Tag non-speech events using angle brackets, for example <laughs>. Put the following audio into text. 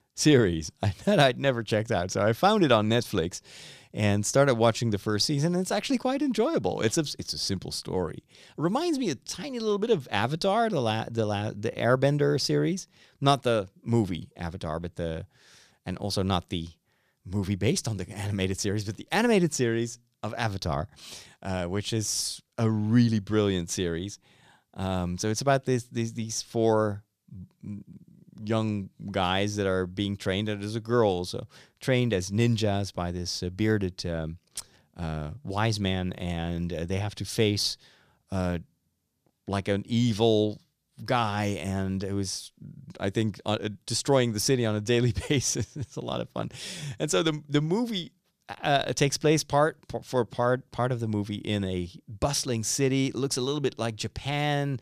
series <laughs> that I'd never checked out. So I found it on Netflix, and started watching the first season. And it's actually quite enjoyable. It's a, it's a simple story. It reminds me a tiny little bit of Avatar, the la- the, la- the Airbender series, not the movie Avatar, but the and also not the movie based on the animated series, but the animated series of Avatar, uh, which is a really brilliant series. Um, so, it's about this, these these four young guys that are being trained, as a girl, so trained as ninjas by this uh, bearded um, uh, wise man, and uh, they have to face uh, like an evil guy, and it was, I think, uh, destroying the city on a daily basis. <laughs> it's a lot of fun. And so, the the movie. Uh, it takes place part p- for part part of the movie in a bustling city. It looks a little bit like Japan,